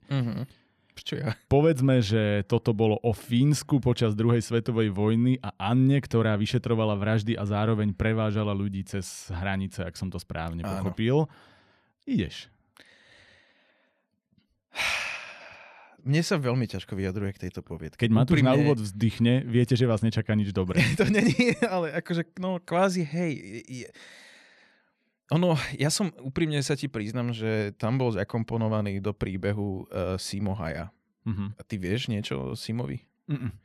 Uh-huh. Ja? Povedzme, že toto bolo o Fínsku počas druhej svetovej vojny a Anne, ktorá vyšetrovala vraždy a zároveň prevážala ľudí cez hranice, ak som to správne pochopil. Áno. Ideš. Mne sa veľmi ťažko vyjadruje k tejto poviedke. Keď ma tu úprimne, na úvod vzdychne, viete, že vás nečaká nič dobré. To nie je, ale akože, no, kvázi, hej. Je, ono, ja som, úprimne sa ti priznam, že tam bol zakomponovaný do príbehu uh, Simo Haja. Uh-huh. A ty vieš niečo o Simovi?